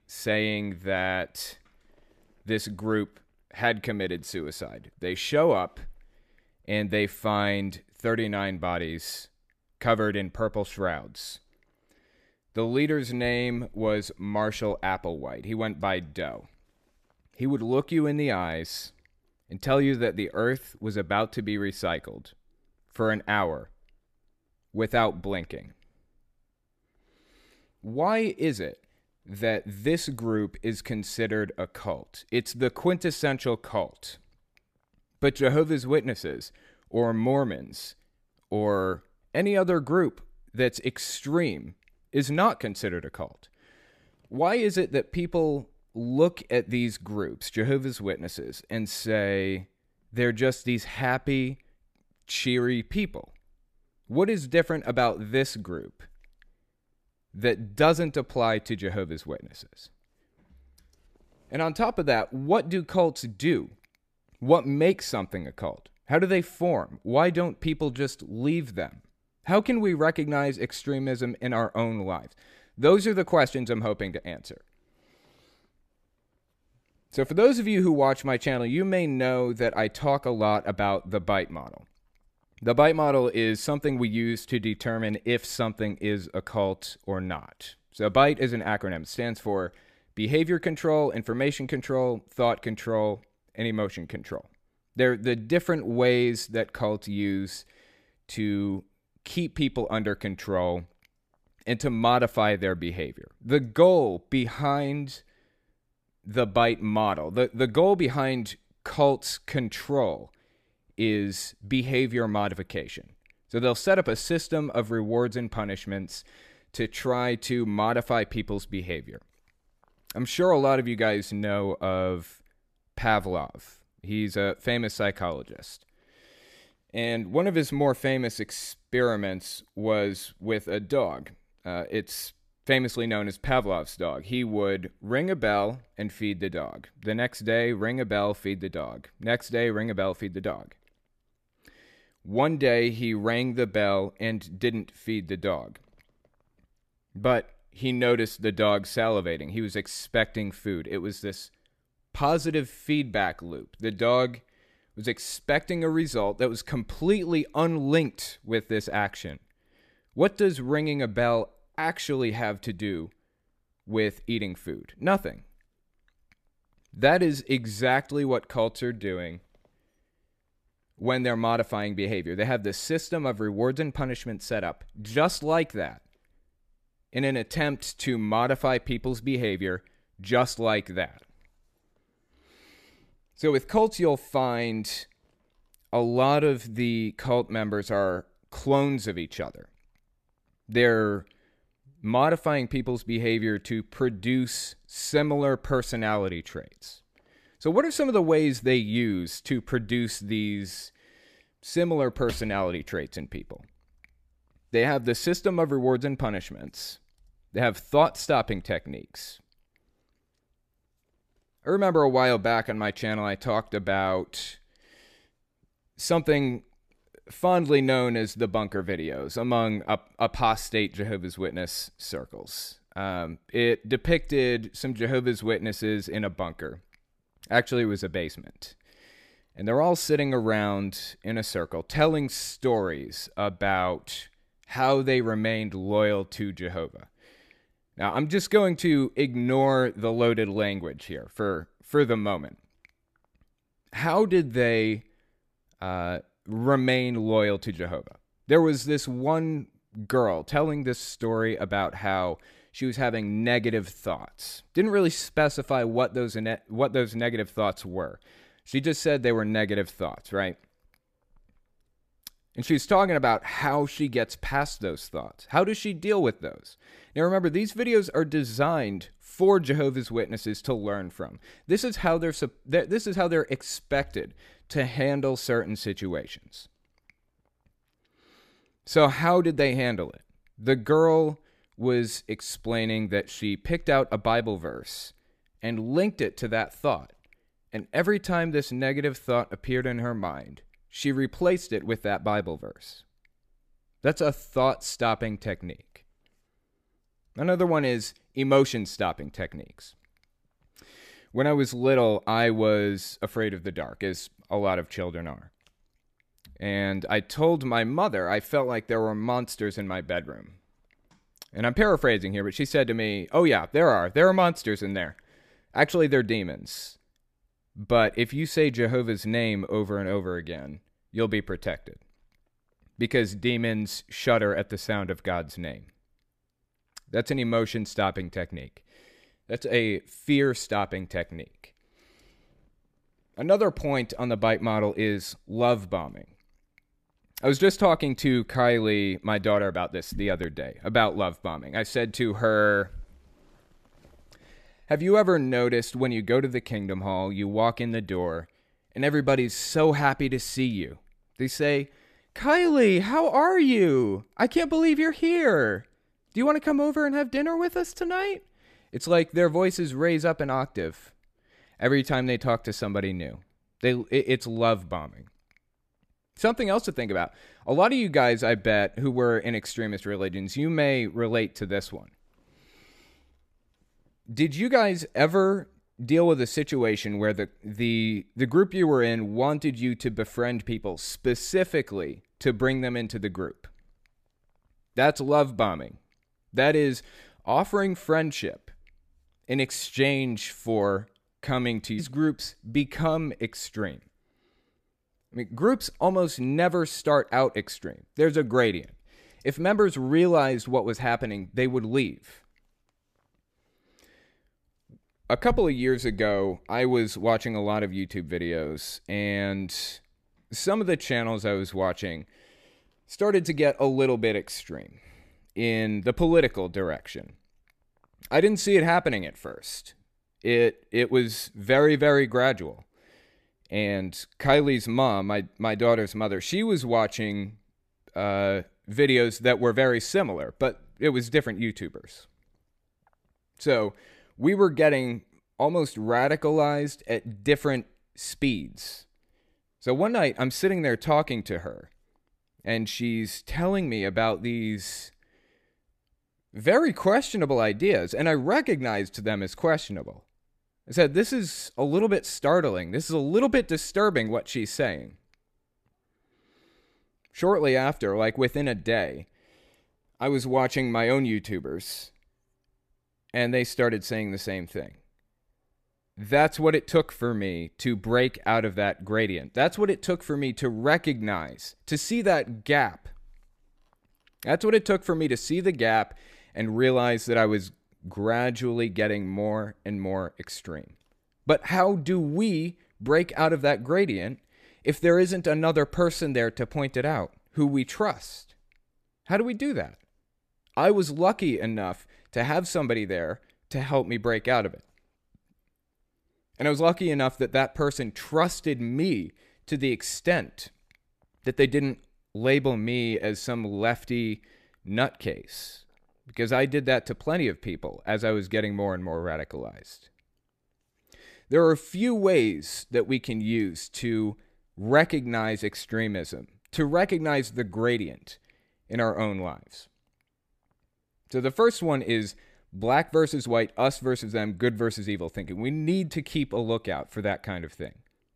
saying that this group had committed suicide. they show up and they find 39 bodies covered in purple shrouds. The leader's name was Marshall Applewhite. He went by Doe. He would look you in the eyes and tell you that the earth was about to be recycled for an hour without blinking. Why is it that this group is considered a cult? It's the quintessential cult. But Jehovah's Witnesses or Mormons or any other group that's extreme. Is not considered a cult. Why is it that people look at these groups, Jehovah's Witnesses, and say they're just these happy, cheery people? What is different about this group that doesn't apply to Jehovah's Witnesses? And on top of that, what do cults do? What makes something a cult? How do they form? Why don't people just leave them? How can we recognize extremism in our own lives? Those are the questions I'm hoping to answer. So, for those of you who watch my channel, you may know that I talk a lot about the BITE model. The BITE model is something we use to determine if something is a cult or not. So, BITE is an acronym, it stands for behavior control, information control, thought control, and emotion control. They're the different ways that cults use to. Keep people under control and to modify their behavior. The goal behind the bite model, the, the goal behind cults control, is behavior modification. So they'll set up a system of rewards and punishments to try to modify people's behavior. I'm sure a lot of you guys know of Pavlov, he's a famous psychologist. And one of his more famous experiments was with a dog. Uh, it's famously known as Pavlov's dog. He would ring a bell and feed the dog. The next day, ring a bell, feed the dog. Next day, ring a bell, feed the dog. One day, he rang the bell and didn't feed the dog. But he noticed the dog salivating. He was expecting food. It was this positive feedback loop. The dog was expecting a result that was completely unlinked with this action what does ringing a bell actually have to do with eating food nothing that is exactly what cults are doing when they're modifying behavior they have this system of rewards and punishment set up just like that in an attempt to modify people's behavior just like that so, with cults, you'll find a lot of the cult members are clones of each other. They're modifying people's behavior to produce similar personality traits. So, what are some of the ways they use to produce these similar personality traits in people? They have the system of rewards and punishments, they have thought stopping techniques. I remember a while back on my channel, I talked about something fondly known as the bunker videos among apostate Jehovah's Witness circles. Um, it depicted some Jehovah's Witnesses in a bunker. Actually, it was a basement. And they're all sitting around in a circle telling stories about how they remained loyal to Jehovah. Now, I'm just going to ignore the loaded language here for, for the moment. How did they uh, remain loyal to Jehovah? There was this one girl telling this story about how she was having negative thoughts. Didn't really specify what those, what those negative thoughts were, she just said they were negative thoughts, right? And she's talking about how she gets past those thoughts. How does she deal with those? Now, remember, these videos are designed for Jehovah's Witnesses to learn from. This is, how they're, this is how they're expected to handle certain situations. So, how did they handle it? The girl was explaining that she picked out a Bible verse and linked it to that thought. And every time this negative thought appeared in her mind, she replaced it with that Bible verse. That's a thought stopping technique. Another one is emotion stopping techniques. When I was little, I was afraid of the dark, as a lot of children are. And I told my mother I felt like there were monsters in my bedroom. And I'm paraphrasing here, but she said to me, Oh, yeah, there are. There are monsters in there. Actually, they're demons. But if you say Jehovah's name over and over again, you'll be protected because demons shudder at the sound of God's name. That's an emotion stopping technique, that's a fear stopping technique. Another point on the bite model is love bombing. I was just talking to Kylie, my daughter, about this the other day about love bombing. I said to her, have you ever noticed when you go to the Kingdom Hall, you walk in the door and everybody's so happy to see you? They say, Kylie, how are you? I can't believe you're here. Do you want to come over and have dinner with us tonight? It's like their voices raise up an octave every time they talk to somebody new. They, it's love bombing. Something else to think about. A lot of you guys, I bet, who were in extremist religions, you may relate to this one. Did you guys ever deal with a situation where the, the, the group you were in wanted you to befriend people specifically to bring them into the group? That's love bombing. That is offering friendship in exchange for coming to these groups become extreme. I mean, groups almost never start out extreme. There's a gradient. If members realized what was happening, they would leave. A couple of years ago, I was watching a lot of YouTube videos, and some of the channels I was watching started to get a little bit extreme in the political direction. I didn't see it happening at first. It it was very, very gradual. And Kylie's mom, my, my daughter's mother, she was watching uh, videos that were very similar, but it was different YouTubers. So we were getting almost radicalized at different speeds. So one night, I'm sitting there talking to her, and she's telling me about these very questionable ideas, and I recognized them as questionable. I said, This is a little bit startling. This is a little bit disturbing what she's saying. Shortly after, like within a day, I was watching my own YouTubers. And they started saying the same thing. That's what it took for me to break out of that gradient. That's what it took for me to recognize, to see that gap. That's what it took for me to see the gap and realize that I was gradually getting more and more extreme. But how do we break out of that gradient if there isn't another person there to point it out who we trust? How do we do that? I was lucky enough. To have somebody there to help me break out of it. And I was lucky enough that that person trusted me to the extent that they didn't label me as some lefty nutcase, because I did that to plenty of people as I was getting more and more radicalized. There are a few ways that we can use to recognize extremism, to recognize the gradient in our own lives. So the first one is black versus white, us versus them, good versus evil thinking. We need to keep a lookout for that kind of thing.